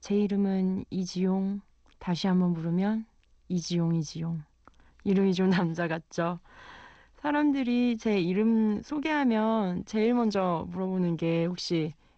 제 이름은 이지용. 다시 한번 부르면 이지용, 이지용. 이름이 좀 남자 같죠. 사람들이 제 이름 소개하면 제일 먼저 물어보는 게 혹시